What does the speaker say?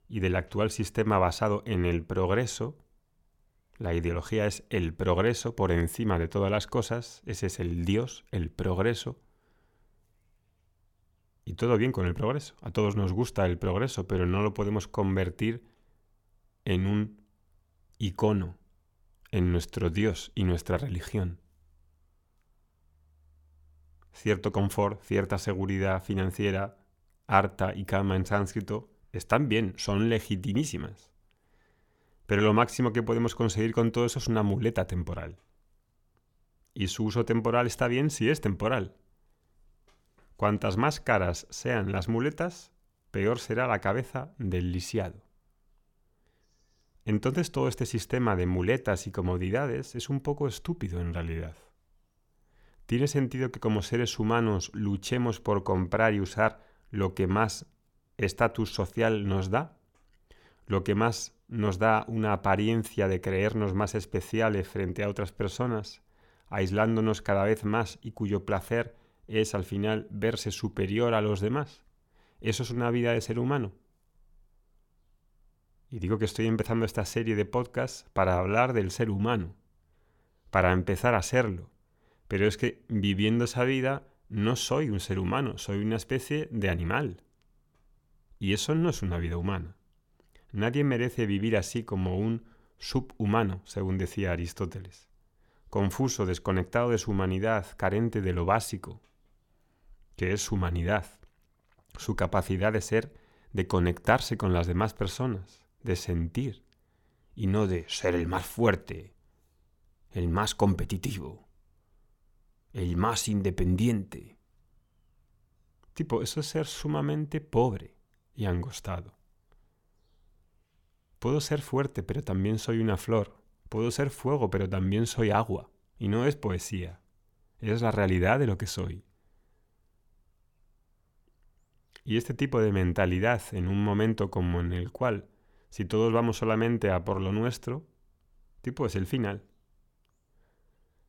y del actual sistema basado en el progreso, la ideología es el progreso por encima de todas las cosas, ese es el Dios, el progreso. Y todo bien con el progreso. A todos nos gusta el progreso, pero no lo podemos convertir en un icono, en nuestro dios y nuestra religión. Cierto confort, cierta seguridad financiera, harta y calma en sánscrito, están bien, son legitimísimas. Pero lo máximo que podemos conseguir con todo eso es una muleta temporal. Y su uso temporal está bien si es temporal cuantas más caras sean las muletas, peor será la cabeza del lisiado. Entonces todo este sistema de muletas y comodidades es un poco estúpido en realidad. ¿Tiene sentido que como seres humanos luchemos por comprar y usar lo que más estatus social nos da? Lo que más nos da una apariencia de creernos más especiales frente a otras personas, aislándonos cada vez más y cuyo placer es al final verse superior a los demás. Eso es una vida de ser humano. Y digo que estoy empezando esta serie de podcasts para hablar del ser humano, para empezar a serlo. Pero es que viviendo esa vida no soy un ser humano, soy una especie de animal. Y eso no es una vida humana. Nadie merece vivir así como un subhumano, según decía Aristóteles. Confuso, desconectado de su humanidad, carente de lo básico que es su humanidad, su capacidad de ser, de conectarse con las demás personas, de sentir, y no de ser el más fuerte, el más competitivo, el más independiente. Tipo, eso es ser sumamente pobre y angostado. Puedo ser fuerte, pero también soy una flor, puedo ser fuego, pero también soy agua, y no es poesía, es la realidad de lo que soy. Y este tipo de mentalidad en un momento como en el cual si todos vamos solamente a por lo nuestro, tipo es el final.